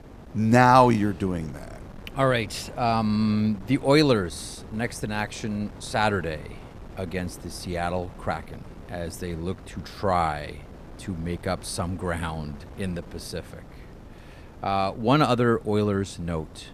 now you're doing that. all right. Um, the oilers next in action saturday against the seattle kraken as they look to try to make up some ground in the pacific uh, one other oiler's note